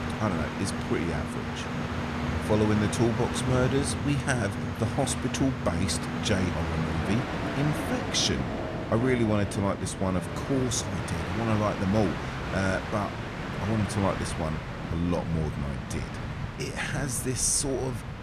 i don't know it's pretty average following the toolbox murders we have the hospital-based j-horror movie infection i really wanted to like this one of course i did i want to like them all uh, but i wanted to like this one a lot more than i did it has this sort of